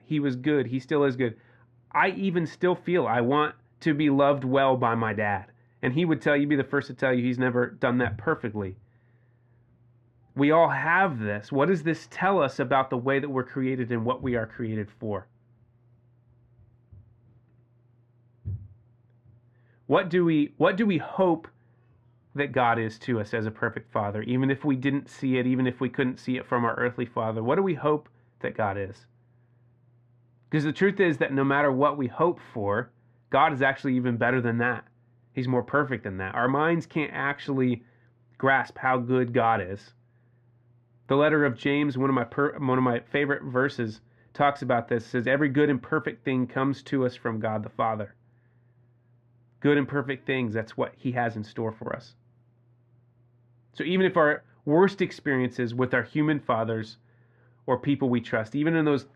He was good. He still is good. I even still feel I want to be loved well by my dad. And he would tell you, be the first to tell you, he's never done that perfectly. We all have this. What does this tell us about the way that we're created and what we are created for? What do, we, what do we hope that god is to us as a perfect father even if we didn't see it even if we couldn't see it from our earthly father what do we hope that god is because the truth is that no matter what we hope for god is actually even better than that he's more perfect than that our minds can't actually grasp how good god is the letter of james one of my, per, one of my favorite verses talks about this it says every good and perfect thing comes to us from god the father Good and perfect things, that's what He has in store for us. So, even if our worst experiences with our human fathers or people we trust, even in those